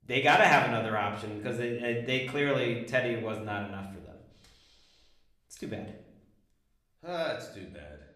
they got to have another option because they clearly Teddy was not enough for them. It's too bad. Uh, it's too bad.